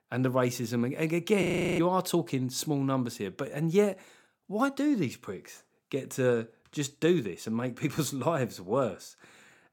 and the racism, and again, you are talking small numbers here, but and yet, why do these pricks get to? Just do this and make people's lives worse,